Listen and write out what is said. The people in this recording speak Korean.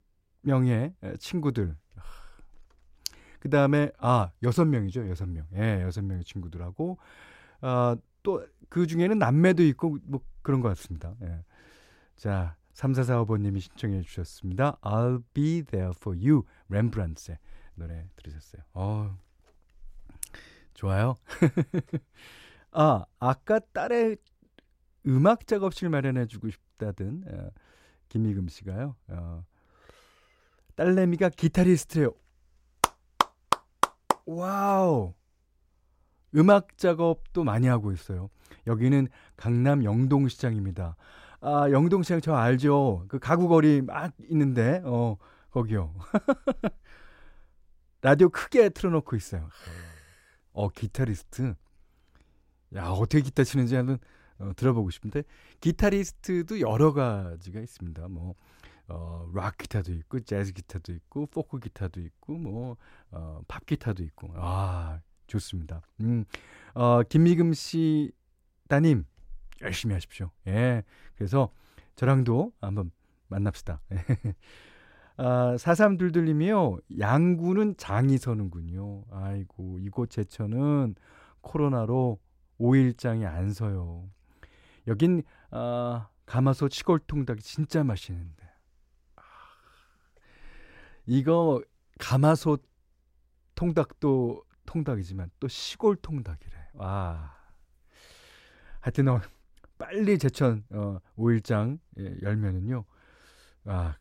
명의 친구들. 그다음에 아, 여섯 명이죠. 여섯 명. 예, 여섯 명의 친구들하고 아, 또그 중에는 남매도 있고 뭐 그런 것 같습니다. 예. 자, 345호 님이 신청해 주셨습니다. I'll be there for you. 렘브란스 노래 들으셨어요. 어우. 좋아요. 아, 아까 딸의 음악 작업실 마련해 주고 싶다든, 김미금씨가요. 딸내미가 기타리스트에요. 와우! 음악 작업도 많이 하고 있어요. 여기는 강남 영동시장입니다. 아, 영동시장, 저 알죠? 그 가구거리 막 있는데, 어, 거기요. 라디오 크게 틀어놓고 있어요. 어, 기타리스트. 야, 어떻게 기타 치는지 한번 어, 들어보고 싶은데, 기타리스트도 여러 가지가 있습니다. 뭐, 어, 락 기타도 있고, 재즈 기타도 있고, 포크 기타도 있고, 뭐, 어, 팝 기타도 있고. 아, 좋습니다. 음, 어, 김미금 씨 따님, 열심히 하십시오. 예, 그래서 저랑도 한번 만납시다. 아, 사삼둘둘님이요, 양구는 장이 서는군요. 아이고, 이곳 제천은 코로나로 5일장이안 서요. 여긴, 아, 가마솥 시골통닭 진짜 맛있는데. 아, 이거, 가마솥 통닭도 통닭이지만 또 시골통닭이래. 와. 아, 하여튼, 어, 빨리 제천 5일장 어, 열면은요, 아,